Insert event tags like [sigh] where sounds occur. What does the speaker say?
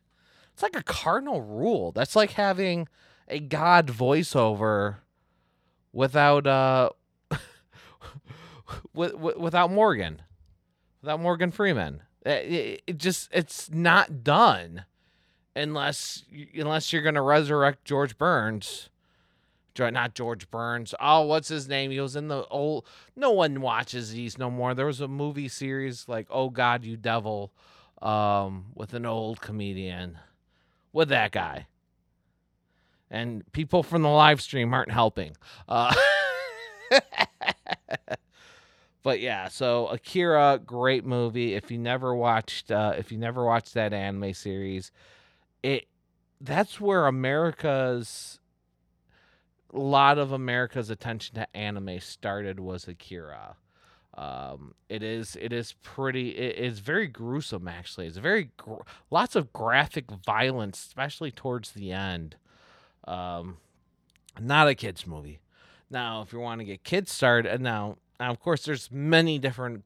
it's like a cardinal rule that's like having a god voiceover without uh [laughs] without morgan without morgan freeman it just it's not done unless unless you're gonna resurrect george burns George, not george burns oh what's his name he was in the old no one watches these no more there was a movie series like oh god you devil um, with an old comedian with that guy and people from the live stream aren't helping uh, [laughs] but yeah so akira great movie if you never watched uh, if you never watched that anime series it that's where america's a lot of America's attention to anime started was Akira. Um, it, is, it is pretty, it is very gruesome, actually. It's very, gr- lots of graphic violence, especially towards the end. Um, not a kids' movie. Now, if you want to get kids started, now, now of course, there's many different